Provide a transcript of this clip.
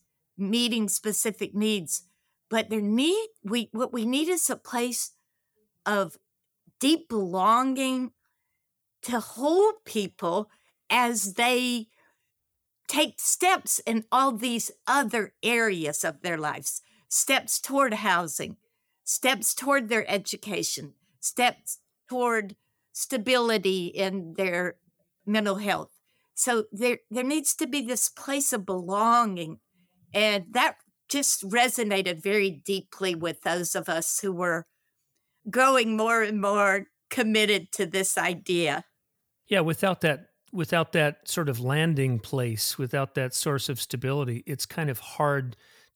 meeting specific needs. But need, we what we need is a place of deep belonging to hold people as they take steps in all these other areas of their lives, steps toward housing, steps toward their education, steps toward stability in their mental health. So there there needs to be this place of belonging and that just resonated very deeply with those of us who were growing more and more committed to this idea yeah without that without that sort of landing place without that source of stability it's kind of hard